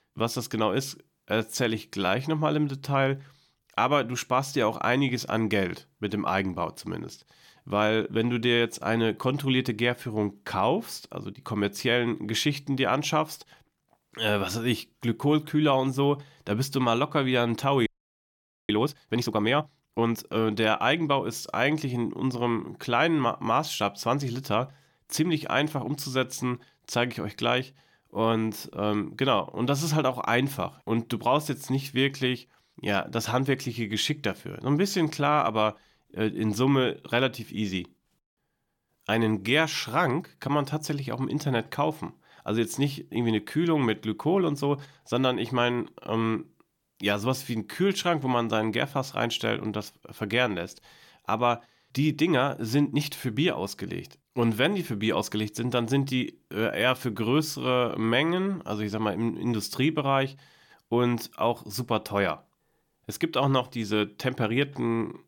Was das genau ist, erzähle ich gleich nochmal im Detail. Aber du sparst dir auch einiges an Geld, mit dem Eigenbau zumindest weil wenn du dir jetzt eine kontrollierte Gärführung kaufst, also die kommerziellen Geschichten, die anschaffst, äh, was weiß ich, Glykolkühler und so, da bist du mal locker wieder ein Taui los, wenn nicht sogar mehr. Und äh, der Eigenbau ist eigentlich in unserem kleinen Maßstab 20 Liter ziemlich einfach umzusetzen, zeige ich euch gleich. Und ähm, genau, und das ist halt auch einfach. Und du brauchst jetzt nicht wirklich ja das handwerkliche Geschick dafür. So ein bisschen klar, aber in Summe relativ easy. Einen Gärschrank kann man tatsächlich auch im Internet kaufen. Also jetzt nicht irgendwie eine Kühlung mit Glykol und so, sondern ich meine ähm, ja sowas wie ein Kühlschrank, wo man seinen Gärfass reinstellt und das vergären lässt. Aber die Dinger sind nicht für Bier ausgelegt. Und wenn die für Bier ausgelegt sind, dann sind die eher für größere Mengen, also ich sag mal im Industriebereich und auch super teuer. Es gibt auch noch diese temperierten